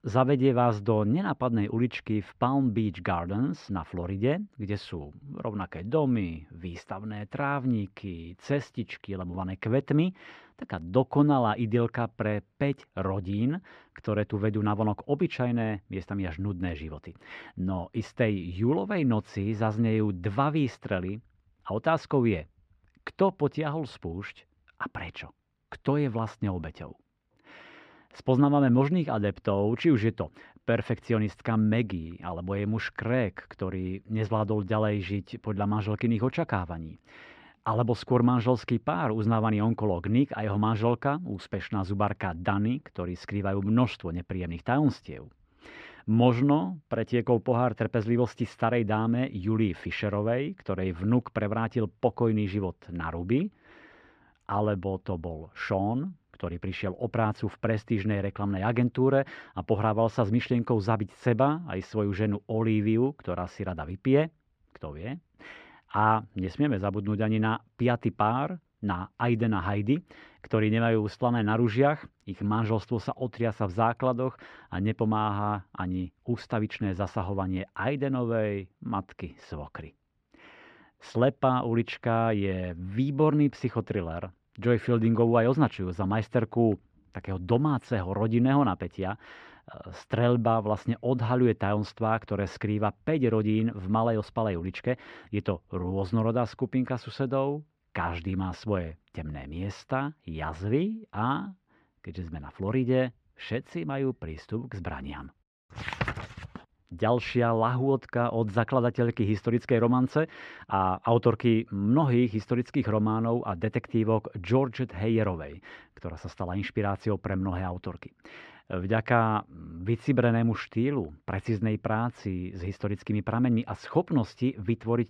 zavedie vás do nenápadnej uličky v Palm Beach Gardens na Floride, kde sú rovnaké domy, výstavné trávniky, cestičky, lemované kvetmi. Taká dokonalá idylka pre 5 rodín, ktoré tu vedú na vonok obyčajné, miestami až nudné životy. No i tej júlovej noci zaznejú dva výstrely a otázkou je, kto potiahol spúšť a prečo? kto je vlastne obeťou. Spoznávame možných adeptov, či už je to perfekcionistka Megy, alebo je muž krék, ktorý nezvládol ďalej žiť podľa manželkyných očakávaní. Alebo skôr manželský pár, uznávaný onkolog Nick a jeho manželka, úspešná zubarka Dany, ktorí skrývajú množstvo nepríjemných tajomstiev. Možno pretiekol pohár trpezlivosti starej dáme Julii Fischerovej, ktorej vnuk prevrátil pokojný život na ruby, alebo to bol Sean, ktorý prišiel o prácu v prestížnej reklamnej agentúre a pohrával sa s myšlienkou zabiť seba aj svoju ženu Oliviu, ktorá si rada vypie, kto vie. A nesmieme zabudnúť ani na piaty pár, na Aiden a Heidi, ktorí nemajú slané na ružiach, ich manželstvo sa otria sa v základoch a nepomáha ani ústavičné zasahovanie Aidenovej matky Svokry. Slepá ulička je výborný psychotriller, Joy Fieldingovú aj označujú za majsterku takého domáceho, rodinného napätia. Strelba vlastne odhaluje tajomstvá, ktoré skrýva 5 rodín v malej ospalej uličke. Je to rôznorodá skupinka susedov, každý má svoje temné miesta, jazvy a, keďže sme na Floride, všetci majú prístup k zbraniam ďalšia lahôdka od zakladateľky historickej romance a autorky mnohých historických románov a detektívok George Heyerovej, ktorá sa stala inšpiráciou pre mnohé autorky. Vďaka vycibrenému štýlu, preciznej práci s historickými prameňmi a schopnosti vytvoriť